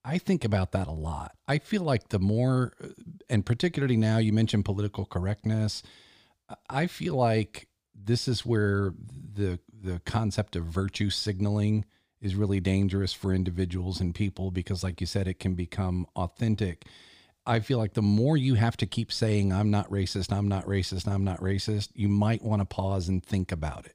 I think about that a lot. I feel like the more, and particularly now you mentioned political correctness. I feel like this is where the the concept of virtue signaling. Is really dangerous for individuals and people because, like you said, it can become authentic. I feel like the more you have to keep saying, I'm not racist, I'm not racist, I'm not racist, you might want to pause and think about it.